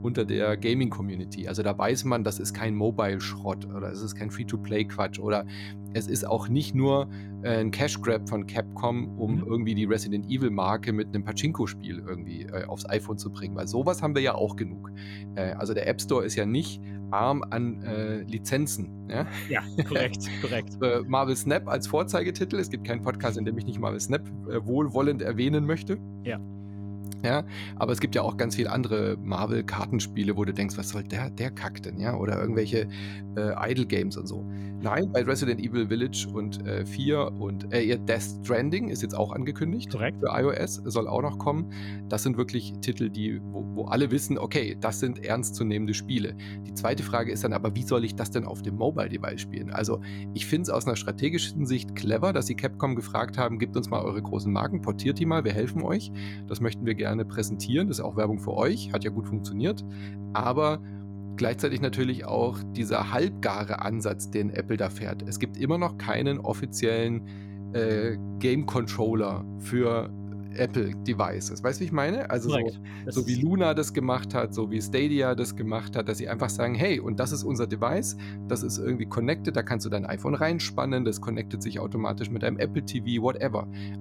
unter der Gaming Community. Also da weiß man, das ist kein Mobile Schrott oder es ist kein Free-to-Play-Quatsch oder es ist auch nicht nur äh, ein Cash-Grab von Capcom, um mhm. irgendwie die Resident Evil-Marke mit einem Pachinko-Spiel irgendwie äh, aufs iPhone zu bringen. Weil sowas haben wir ja auch genug. Äh, also der App Store ist ja nicht arm an äh, Lizenzen. Ja? ja, korrekt, korrekt. äh, Marvel Snap als Vorzeigetitel. Es gibt keinen Podcast, in dem ich nicht Marvel Snap äh, wohlwollend erwähnen möchte. Ja. Ja, aber es gibt ja auch ganz viel andere Marvel Kartenspiele, wo du denkst, was soll der der kack denn? ja oder irgendwelche äh, Idle Games und so. Nein, bei Resident Evil Village und äh, 4 und äh, ihr Death Stranding ist jetzt auch angekündigt. Direkt für iOS soll auch noch kommen. Das sind wirklich Titel, die wo, wo alle wissen, okay, das sind ernstzunehmende Spiele. Die zweite Frage ist dann, aber wie soll ich das denn auf dem Mobile Device spielen? Also ich finde es aus einer strategischen Sicht clever, dass sie Capcom gefragt haben, gebt uns mal eure großen Marken, portiert die mal, wir helfen euch. Das möchten wir gerne. Präsentieren, das ist auch Werbung für euch, hat ja gut funktioniert, aber gleichzeitig natürlich auch dieser halbgare Ansatz, den Apple da fährt, es gibt immer noch keinen offiziellen äh, Game Controller für Apple Devices, weißt du, wie ich meine? Also Mike, so, so wie Luna das gemacht hat, so wie Stadia das gemacht hat, dass sie einfach sagen, hey und das ist unser Device, das ist irgendwie connected, da kannst du dein iPhone reinspannen, das connectet sich automatisch mit deinem Apple TV, whatever.